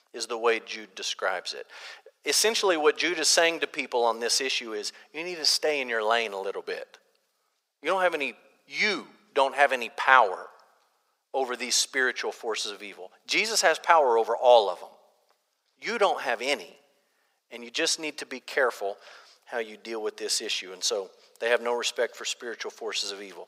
is the way jude describes it Essentially what Jude is saying to people on this issue is you need to stay in your lane a little bit. You don't have any you don't have any power over these spiritual forces of evil. Jesus has power over all of them. You don't have any and you just need to be careful how you deal with this issue and so they have no respect for spiritual forces of evil.